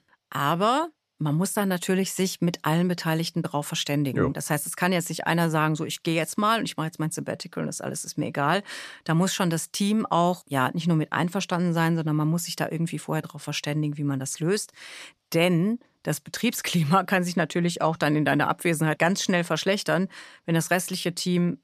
Aber man muss dann natürlich sich mit allen Beteiligten drauf verständigen. Jo. Das heißt, es kann jetzt nicht einer sagen, so, ich gehe jetzt mal und ich mache jetzt mein Sabbatical und das alles ist mir egal. Da muss schon das Team auch ja nicht nur mit einverstanden sein, sondern man muss sich da irgendwie vorher drauf verständigen, wie man das löst. Denn das Betriebsklima kann sich natürlich auch dann in deiner Abwesenheit ganz schnell verschlechtern, wenn das restliche Team